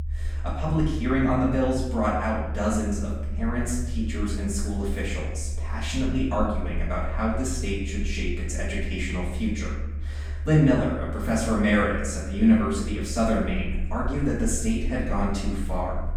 A public hearing on the bills brought out dozens of parents, teachers, and school officials passionately arguing about how the state should shape its educational future. Lynn Miller, a professor emeritus at the University of Southern Maine, argued that the state had gone too far.